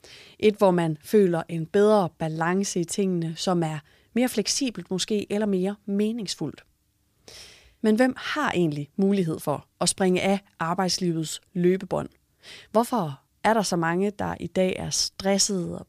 Et, hvor man føler en bedre balance i tingene, som er mere fleksibelt måske, eller mere meningsfuldt. Men hvem har egentlig mulighed for at springe af arbejdslivets løbebånd? Hvorfor er der så mange, der i dag er stressede og